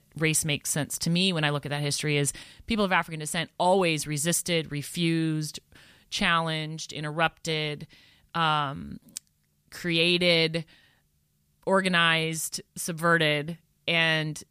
race makes sense to me when I look at that history is people of African descent always resisted, refused, challenged, interrupted, um, created organized subverted and